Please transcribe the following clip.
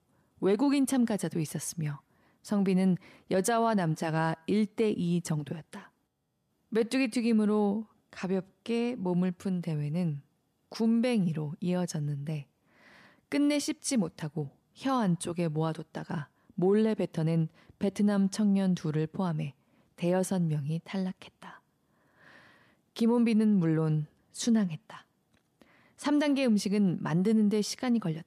외국인 참가자도 있었으며 성비는 여자와 남자가 1대2 정도였다. 메뚜기 튀김으로 가볍게 몸을 푼 대회는 군뱅이로 이어졌는데 끝내 씹지 못하고 혀 안쪽에 모아뒀다가 몰래 뱉어낸 베트남 청년 둘을 포함해 대여섯 명이 탈락했다. 김홍비는 물론 순항했다. 3단계 음식은 만드는 데 시간이